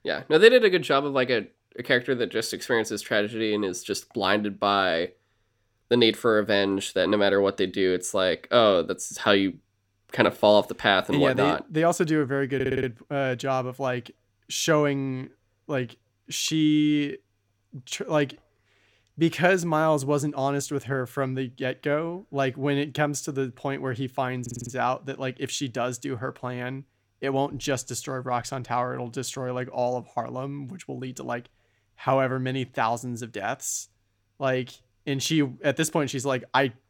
Yeah, no, they did a good job of like a, a character that just experiences tragedy and is just blinded by the need for revenge. That no matter what they do, it's like, oh, that's how you kind of fall off the path and, and whatnot. Yeah, they, they also do a very good uh, job of like showing, like, she tr- like because miles wasn't honest with her from the get-go like when it comes to the point where he finds out that like if she does do her plan it won't just destroy Roxxon tower it'll destroy like all of harlem which will lead to like however many thousands of deaths like and she at this point she's like i